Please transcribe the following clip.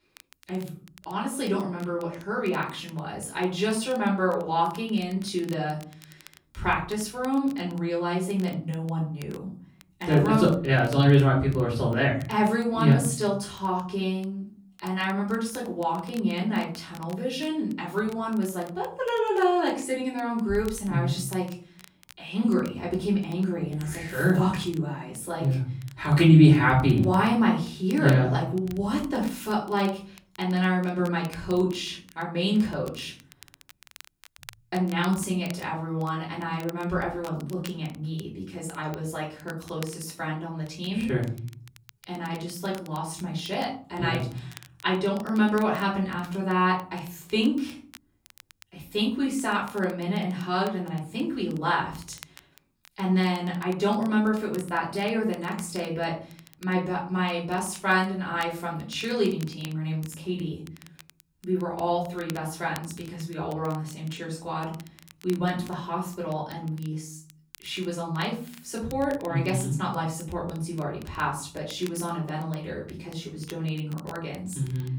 i honestly don't remember what her reaction was i just remember walking into the practice room and realizing that no one knew and There's, everyone, it's a, yeah that's the only reason why people were still there everyone yeah. was still talking and i remember just like walking in i had tunnel vision and everyone was like la, la, la, like, sitting in their own groups and yeah. i was just like angry i became angry and i was For like sure. fuck you guys like yeah. how can you be happy why am i here yeah. like what the fuck like and then i remember my coach our main coach announcing it to everyone and i remember everyone looking at me because i was like her closest friend on the team Sure. and i just like lost my shit and yeah. i I don't remember what happened after that. I think I think we sat for a minute and hugged and then I think we left. And then I don't remember if it was that day or the next day, but my be- my best friend and I from the cheerleading team, her name is Katie. We were all three best friends because we all were on the same cheer squad. We went to the hospital and we s- she was on life support, or mm-hmm. I guess it's not life support once you've already passed, but she was on a ventilator because she was donating her organs.